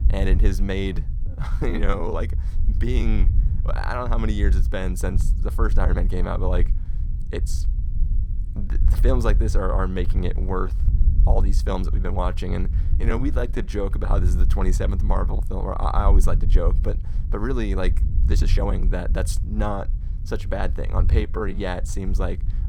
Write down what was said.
and it has made, you know, like, being... I don't know how many years it's been since the first Iron Man came out, but, like, it's... Th- films like this are, are making it worth... All these films that we've been watching, and you know, we like to joke about how this is the 27th Marvel film. or I always like to joke, but but really, like this is showing that that's not such a bad thing. On paper, yeah, it seems like